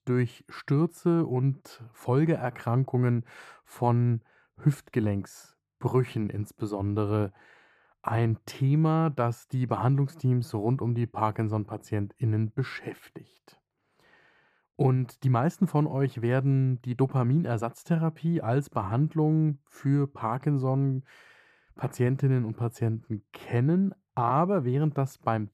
durch Stürze und Folgeerkrankungen von Hüftgelenksbrüchen insbesondere. Ein Thema, das die Behandlungsteams rund um die Parkinson-Patientinnen beschäftigt. Und die meisten von euch werden die Dopaminersatztherapie als Behandlung für Parkinson-Patientinnen und Patienten kennen aber während das beim